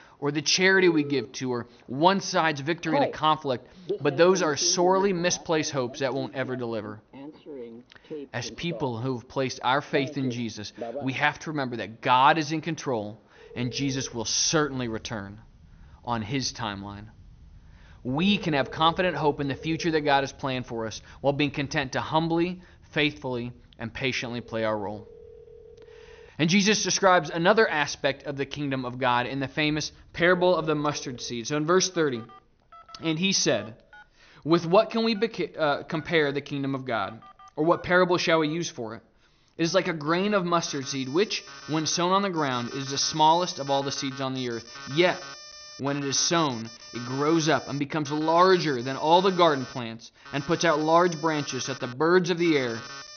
or the charity we give to, or one side's victory in a conflict. But those are sorely misplaced hopes that won't ever deliver. As people who have placed our faith in Jesus, we have to remember that God is in control, and Jesus will certainly return on His timeline. We can have confident hope in the future that God has planned for us while being content to humbly, faithfully, and patiently play our role. And Jesus describes another aspect of the kingdom of God in the famous parable of the mustard seed. So in verse 30, and he said, With what can we beca- uh, compare the kingdom of God? Or what parable shall we use for it? It is like a grain of mustard seed, which, when sown on the ground, is the smallest of all the seeds on the earth. Yet, when it is sown, it grows up and becomes larger than all the garden plants and puts out large branches that the birds of the air